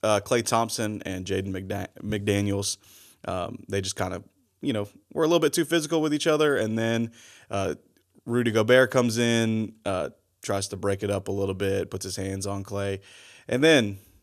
uh, Clay Thompson and Jaden McDaniels. Um, they just kind of you know were a little bit too physical with each other, and then uh, Rudy Gobert comes in, uh, tries to break it up a little bit, puts his hands on Clay, and then